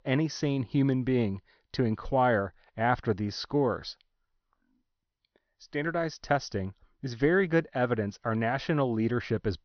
any sane human being to inquire after these scores. Standardized testing is very good evidence our national leadership is